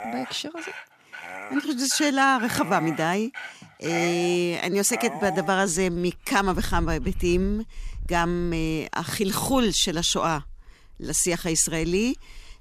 בהקשר הזה. אני חושבת שזו שאלה רחבה מדי. אני עוסקת בדבר הזה מכמה וכמה היבטים, גם החלחול של השואה לשיח הישראלי.